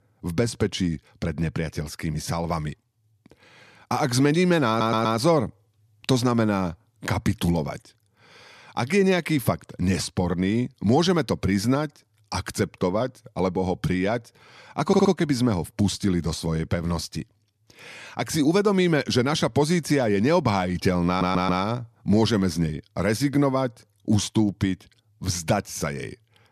v bezpečí pred nepriateľskými salvami. A ak zmeníme názor, to znamená kapitulovať. Ak je nejaký fakt nesporný, môžeme to priznať, akceptovať alebo ho prijať, ako keby sme ho vpustili do svojej pevnosti. Ak si uvedomíme, že naša pozícia je neobhájiteľná, môžeme z nej rezignovať, ustúpiť, vzdať sa jej,